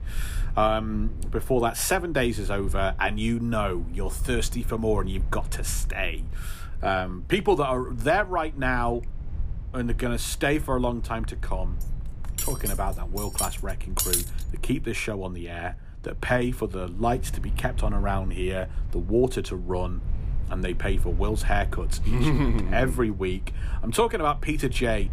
before that, seven days is over, and you know you're thirsty for more and you've got to stay. Um, people that are there right now and they're going to stay for a long time to come. Talking about that world class wrecking crew that keep this show on the air, that pay for the lights to be kept on around here, the water to run and they pay for will's haircuts... every week i'm talking about peter j